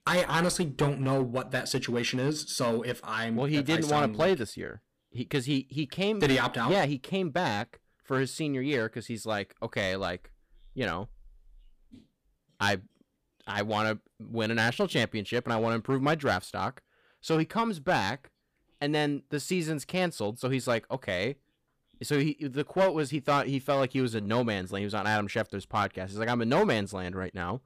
I honestly don't know what that situation is. So if I'm well, he didn't, didn't want to play like... this year. He because he he came. Did he opt out? Yeah, he came back for his senior year because he's like, okay, like you know i i want to win a national championship and i want to improve my draft stock so he comes back and then the season's canceled so he's like okay so he the quote was he thought he felt like he was a no man's land he was on adam schefter's podcast he's like i'm in no man's land right now